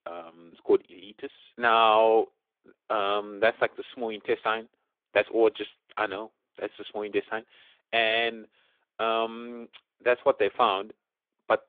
um, it's called elitis. Now, um, that's like the small intestine. That's all just, I know, that's the small intestine. And um, that's what they found. But